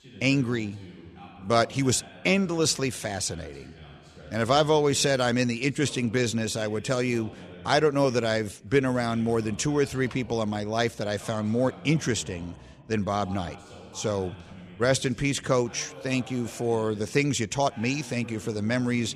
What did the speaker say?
angry, but he was endlessly fascinating. And if I've always said I'm in the interesting business, I would tell you I don't know that I've been around more than two or three people in my life that I found more interesting than Bob Knight. So. Rest in peace, coach. Thank you for the things you taught me. Thank you for the memories